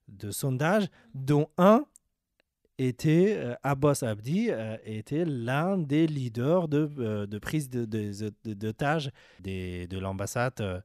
de sondage dont un était uh, Abbas Abdi, uh, était l'un des leaders de, de prise d'otages de, de, de, de, de l'ambassade